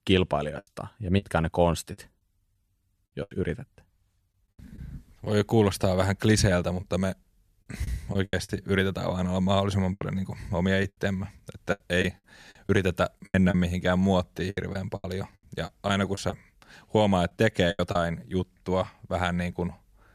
kilpailijoista ja mitkä on ne konstit, jos yritätte? Voi kuulostaa vähän kliseeltä, mutta me oikeasti yritetään aina olla mahdollisimman paljon niin kuin omia itsemme, että ei yritetä mennä mihinkään muottiin hirveän paljon. Ja aina kun sä huomaa, että tekee jotain juttua vähän niin kuin